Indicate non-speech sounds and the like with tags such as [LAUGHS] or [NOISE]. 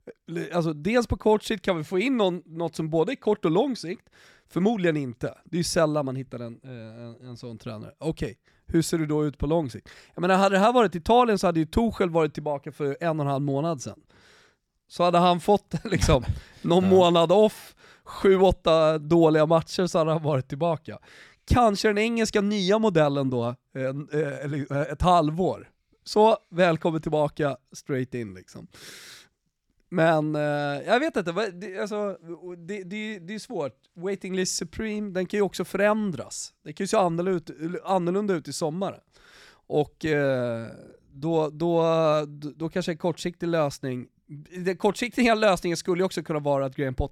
Alltså, dels på kort sikt, kan vi få in någon, något som både är kort och lång sikt? Förmodligen inte, det är ju sällan man hittar en, en, en sån tränare. Okej, okay. hur ser det då ut på lång sikt? Jag menar, hade det här varit i Italien så hade ju Toschel varit tillbaka för en och en halv månad sedan. Så hade han fått [LAUGHS] liksom, någon månad off, sju-åtta dåliga matcher så hade han varit tillbaka. Kanske den engelska nya modellen då, en, eller ett halvår. Så, välkommen tillbaka straight in liksom. Men eh, jag vet inte, det, alltså, det, det, det är svårt. Waiting list Supreme, den kan ju också förändras. Den kan ju se annorlunda ut, annorlunda ut i sommar. Och eh, då, då, då, då kanske en kortsiktig lösning, den kortsiktiga lösningen skulle ju också kunna vara att Graham